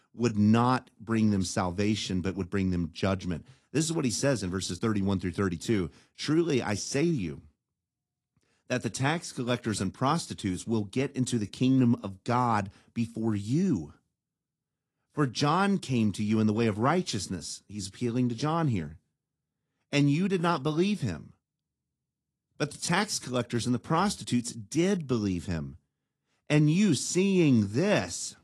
would not bring them salvation, but would bring them judgment. This is what he says in verses 31 through 32 Truly, I say to you that the tax collectors and prostitutes will get into the kingdom of God before you. For John came to you in the way of righteousness. He's appealing to John here. And you did not believe him. But the tax collectors and the prostitutes did believe him. And you, seeing this,